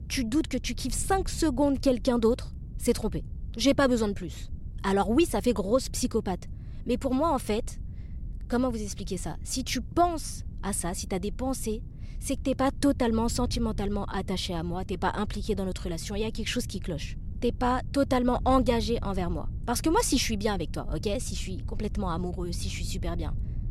tu doutes que tu kiffes 5 secondes quelqu'un d'autre, c'est trompé. J'ai pas besoin de plus. Alors oui, ça fait grosse psychopathe. Mais pour moi, en fait, comment vous expliquer ça Si tu penses à ça, si as des pensées, c'est que t'es pas totalement sentimentalement attaché à moi, t'es pas impliqué dans notre relation, il y a quelque chose qui cloche. T'es pas totalement engagé envers moi. Parce que moi, si je suis bien avec toi, ok Si je suis complètement amoureux, si je suis super bien,